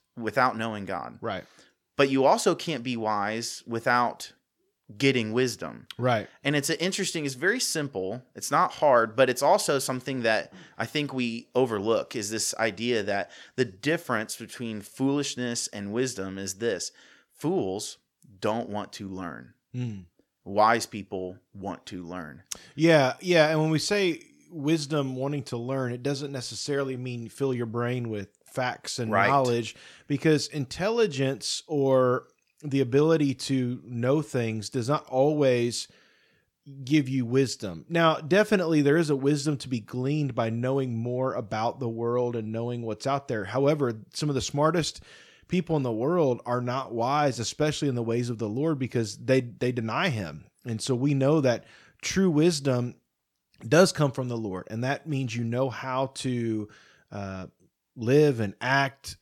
without knowing God. Right. But you also can't be wise without getting wisdom. Right. And it's an interesting, it's very simple. It's not hard, but it's also something that I think we overlook is this idea that the difference between foolishness and wisdom is this. Fools don't want to learn. Mm. Wise people want to learn. Yeah, yeah, and when we say wisdom wanting to learn, it doesn't necessarily mean you fill your brain with facts and right. knowledge because intelligence or the ability to know things does not always give you wisdom now definitely there is a wisdom to be gleaned by knowing more about the world and knowing what's out there however some of the smartest people in the world are not wise especially in the ways of the lord because they they deny him and so we know that true wisdom does come from the lord and that means you know how to uh live and act